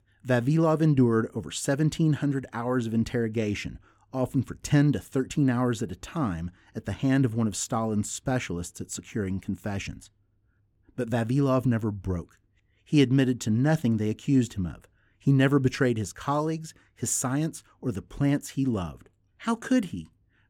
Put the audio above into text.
Vavilov endured over 1,700 hours of interrogation, often for 10 to 13 hours at a time, at the hand of one of Stalin's specialists at securing confessions. But Vavilov never broke. He admitted to nothing they accused him of. He never betrayed his colleagues, his science, or the plants he loved. How could he?